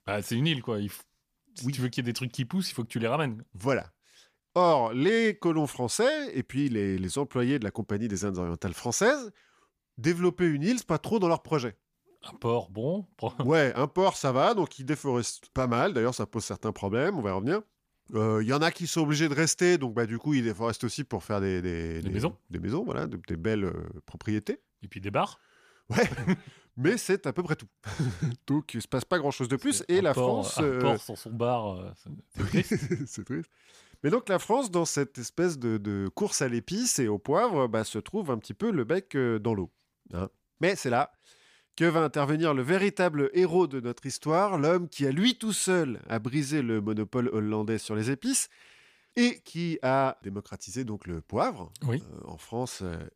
Bah, c'est une île, quoi. Faut... Si oui. tu veux qu'il y ait des trucs qui poussent, il faut que tu les ramènes. Voilà. Or, les colons français et puis les, les employés de la compagnie des Indes orientales françaises développaient une île pas trop dans leur projet. Un port, bon. ouais, un port, ça va. Donc, ils déforestent pas mal. D'ailleurs, ça pose certains problèmes. On va y revenir. Il euh, y en a qui sont obligés de rester. Donc, bah, du coup, ils déforestent aussi pour faire des, des, des, des maisons, des, des, maisons, voilà, de, des belles euh, propriétés. Et puis, des bars. ouais. Mais c'est à peu près tout. donc, qui se passe pas grand-chose de c'est plus, un et port, la France... Dans euh... son bar, euh... c'est, triste. c'est triste. Mais donc la France, dans cette espèce de, de course à l'épice et au poivre, bah, se trouve un petit peu le bec euh, dans l'eau. Hein? Mais c'est là que va intervenir le véritable héros de notre histoire, l'homme qui, a, lui tout seul, a brisé le monopole hollandais sur les épices, et qui a démocratisé donc le poivre oui. euh, en France